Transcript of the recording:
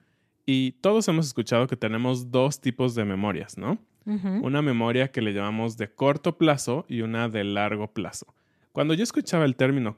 Y todos hemos escuchado que tenemos dos tipos de memorias, ¿no? Uh-huh. Una memoria que le llamamos de corto plazo y una de largo plazo. Cuando yo escuchaba el término